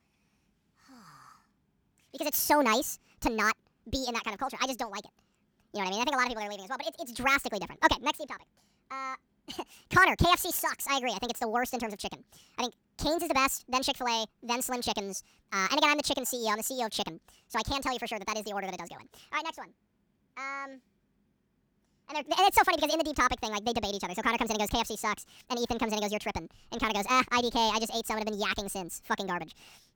oh. because it's so nice to not be in that kind of culture. I just don't like it. You know what I mean? And I think a lot of people are leaving as well. But it's it's drastically different. Okay, next deep topic. Uh, Connor, KFC sucks. I agree. I think it's the worst in terms of chicken. I think. Cane's is the best, then Chick Fil A, then Slim Chickens, uh, and again I'm the chicken CEO. I'm the CEO of chicken, so I can tell you for sure that that is the order that it does go in. All right, next one. Um, and they're and it's so funny because in the deep topic thing, like they debate each other. So Connor comes in and goes KFC sucks, and Ethan comes in and goes You're tripping, and Connor goes Ah, eh, IDK. I just ate some and have been yacking since. Fucking garbage.